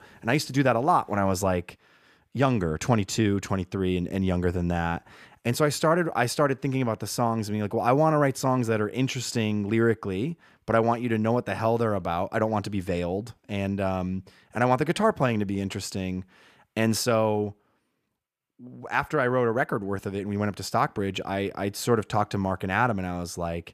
And I used to do that a lot when I was like younger, 22, 23, and, and younger than that. And so I started I started thinking about the songs and being like, well, I want to write songs that are interesting lyrically. But I want you to know what the hell they're about. I don't want to be veiled, and, um, and I want the guitar playing to be interesting. And so, after I wrote a record worth of it, and we went up to Stockbridge, I I sort of talked to Mark and Adam, and I was like,